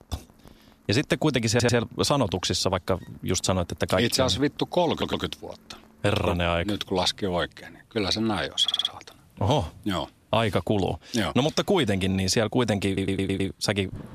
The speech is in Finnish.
Ja sitten kuitenkin siellä sanotuksissa, vaikka just sanoit, että kaikki... Itse asiassa vittu 30 vuotta. Herranen aika. Nyt kun laskee oikein, niin kyllä se näin on saatana. Oho. Joo. Aika kuluu. Joo. No, mutta kuitenkin, niin siellä kuitenkin säkin